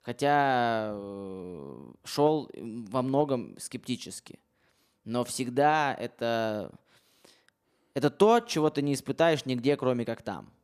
Хотя шел во многом скептически, но всегда это это то, чего ты не испытаешь нигде, кроме как там.